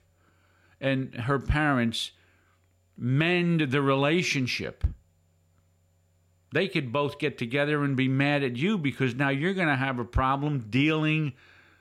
and her parents mend the relationship? They could both get together and be mad at you because now you're gonna have a problem dealing